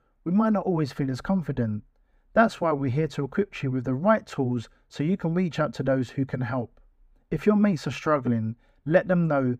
we might not always feel as confident. That's why we're here to equip you with the right tools so you can reach out to those who can help. If your mates are struggling, let them know